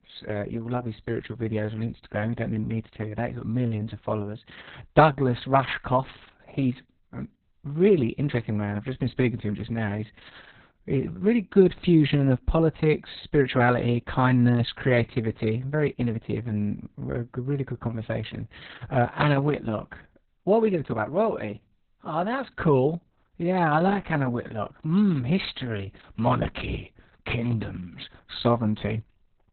you'll love his spiritual videos on Instagram. You don't need me to tell you that. He's got millions of followers. Douglas Rushkoff. He's a really interesting man. I've just been speaking to him just now. He's a really good fusion of politics, spirituality, kindness, creativity. Very innovative and a really good conversation. Uh, Anna Whitlock. What are we going to talk about? Royalty. Oh, that's cool. Yeah, I like Anna Whitlock. Mmm, history. Monarchy. Kingdoms, sovereignty.